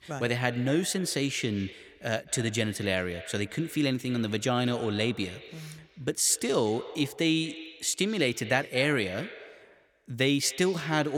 right. where they had no sensation uh, to the genital area so they couldn't feel anything on the vagina or labia mm-hmm. but still if they stimulated that area they still had